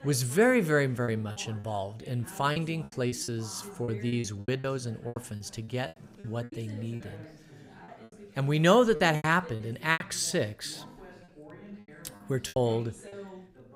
was very, very, very much involved in finding places for these widows and orphans to get what they needed. And we know that that happened. In Acts 6, we're told